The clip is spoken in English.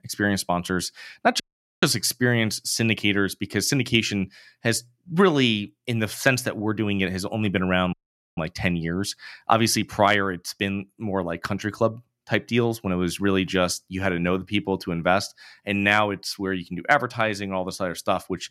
experience sponsors, not just experienced syndicators, because syndication has really, in the sense that we're doing it, has only been around like 10 years. Obviously, prior, it's been more like country club type deals when it was really just you had to know the people to invest and now it's where you can do advertising all this other stuff which